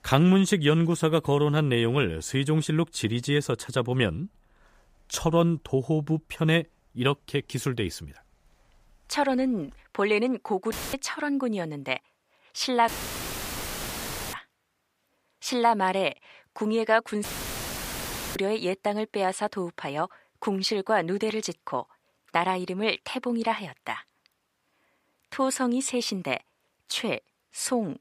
강문식 연구사가 거론한 내용을 세종실록 지리지에서 찾아보면 철원 도호부 편에 이렇게 기술되어 있습니다. 철원은 본래는 고구려의 철원군이었는데 신라가 고쳤다. 신라 말에 궁예가 군사를 고구려의 옛 땅을 빼앗아 도읍하여 궁실과 누대를 짓고 나라 이름을 태봉이라 하였다. 토성이 셋인데 최